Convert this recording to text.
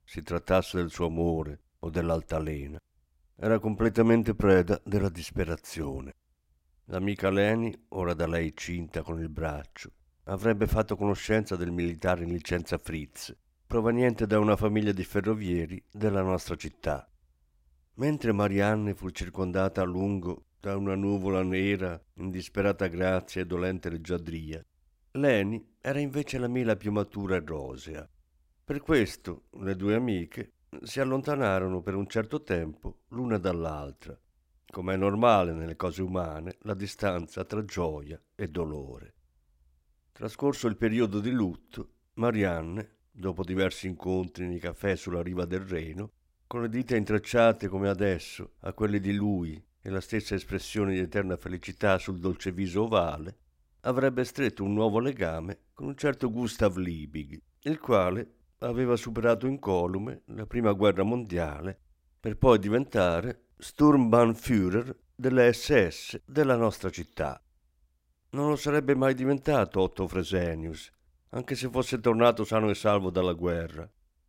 si trattasse del suo amore o dell'altalena, era completamente preda della disperazione. L'amica Leni, ora da lei cinta con il braccio, avrebbe fatto conoscenza del militare in licenza Fritz, proveniente da una famiglia di ferrovieri della nostra città. Mentre Marianne fu circondata a lungo, da una nuvola nera, indisperata grazia e dolente leggiadria, Leni era invece la mela più matura e rosea. Per questo le due amiche si allontanarono per un certo tempo l'una dall'altra, come è normale nelle cose umane la distanza tra gioia e dolore. Trascorso il periodo di lutto, Marianne, dopo diversi incontri nei caffè sulla riva del Reno, con le dita intrecciate, come adesso a quelle di lui, e la stessa espressione di eterna felicità sul dolce viso ovale, avrebbe stretto un nuovo legame con un certo Gustav Liebig, il quale aveva superato incolume la prima guerra mondiale, per poi diventare Sturmban Führer SS della nostra città. Non lo sarebbe mai diventato Otto Fresenius, anche se fosse tornato sano e salvo dalla guerra,